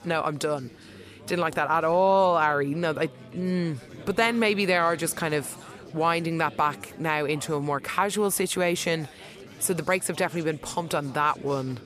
no, I'm done." Didn't like that at all, Ari. No, I, mm. But then maybe they are just kind of winding that back now into a more casual situation. So the brakes have definitely been pumped on that one.